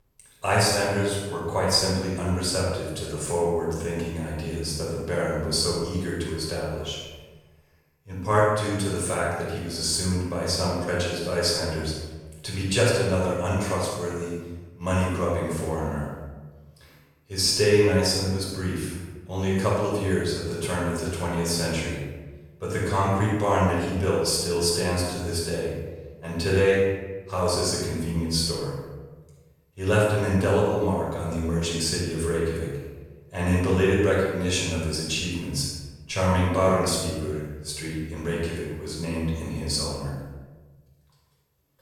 Icelanders were quite simply unreceptive to the forward thinking ideas that the Baron was so eager to establish, in part due to the fact that he was assumed by some prejudiced Icelanders to be just another untrustworthy, money-grubbing foreigner. His stay in Iceland was brief, only a couple of years at the turn of the 20th century, but the concrete barn that he built still stands to this day and today houses a convenience store. He left an indelible mark on the emerging city of Reykjavik, and in belated recognition of his achievements, charming Baranstygur Street in Reykjavik was named in his honor.